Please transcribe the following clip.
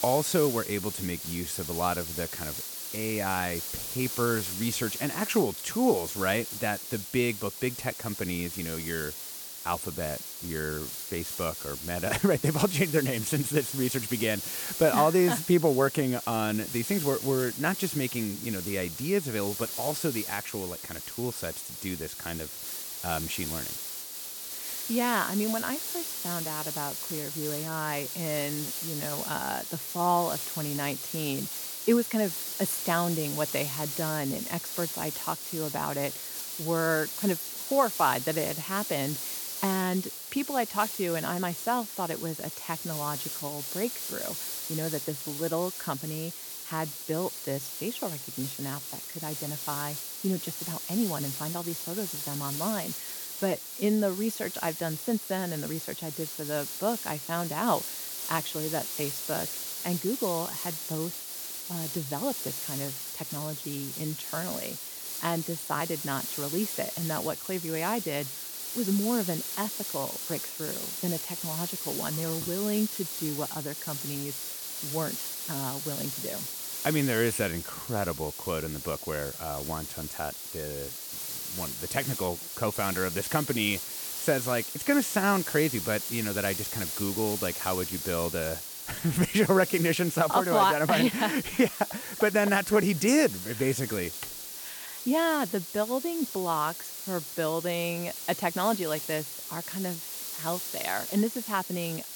also were able to make use of a lot of the kind of AI papers, research, and actual tools, right? That the big both big tech companies, you know, your alphabet, your Facebook or Meta, right? They've all changed their names since this research began. But all these people working on these things were were not just making, you know, the ideas available, but also the actual like kind of tool sets to do this kind of uh, machine learning yeah i mean when i first found out about clearview ai in you know uh, the fall of 2019 it was kind of astounding what they had done and experts i talked to about it were kind of horrified that it had happened and people i talked to and i myself thought it was a technological breakthrough you know that this little company had built this facial recognition app that could identify you know just about anyone and find all these photos of them online but in the research i've done since then and the research i did for the book i found out actually that facebook and google had both uh, developed this kind of technology internally and decided not to release it and that what clearview ai did was more of an ethical breakthrough than a technological one they were willing to do what other companies weren't uh, willing to do I mean, there is that incredible quote in the book where uh, Juan Tontat, the one, the technical co-founder of this company, says, "Like it's going to sound crazy, but you know that I just kind of Googled, like, how would you build a visual recognition software I'll to identify? Yeah. yeah, but then that's what he did, basically." yeah. the building blocks for building a technology like this are kind of out there. And this is happening.